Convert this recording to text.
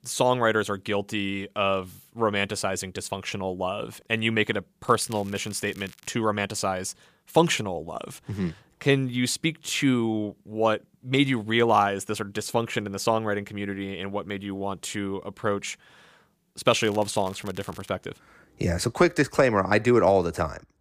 Songwriters are guilty of romanticizing dysfunctional love, and you make it a personal mission statement to romanticize functional love. Mm-hmm. Can you speak to what made you realize this sort of dysfunction in the songwriting community and what made you want to approach, especially love songs, from a different perspective? Yeah, so quick disclaimer I do it all the time.